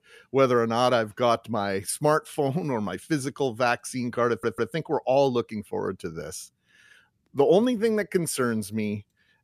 whether or not I've got my smartphone or my physical vaccine card? I think we're all looking forward to this. The only thing that concerns me,